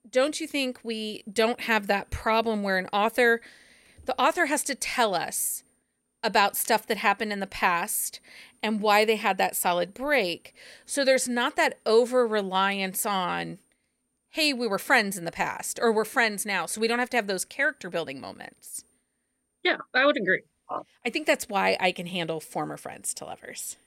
don't you think we don't have that problem where an author, the author has to tell us about stuff that happened in the past and why they had that solid break. So there's not that over reliance on, hey, we were friends in the past or we're friends now. So we don't have to have those character building moments. Yeah, I would agree. I think that's why I can handle former friends to lovers.